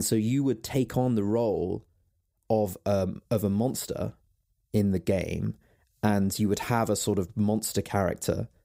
so you would take on the role of um of a monster in the game and you would have a sort of monster character